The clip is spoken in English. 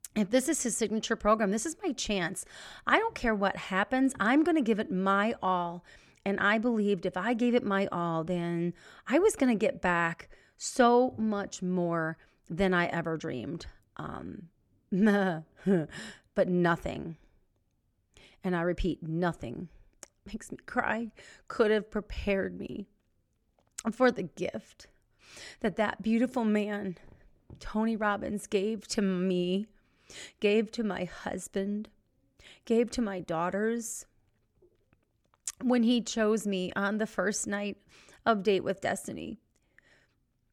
If this is his signature program, this is my chance. I don't care what happens. I'm going to give it my all. And I believed if I gave it my all, then I was going to get back so much more than I ever dreamed. Um, but nothing, and I repeat, nothing makes me cry, could have prepared me for the gift that that beautiful man, Tony Robbins, gave to me. Gave to my husband, gave to my daughters when he chose me on the first night of Date with Destiny.